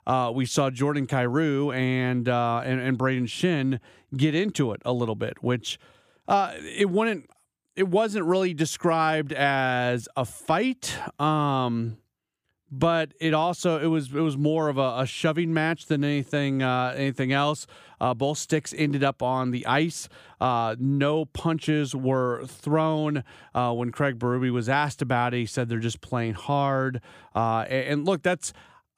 uh, we saw Jordan Cairo and uh and, and Braden Shin get into it a little bit, which uh, it wouldn't it wasn't really described as a fight. Um, but it also it was it was more of a, a shoving match than anything uh, anything else. Uh, both sticks ended up on the ice. Uh, no punches were thrown. Uh, when Craig Berube was asked about it, he said they're just playing hard. Uh, and, and look, that's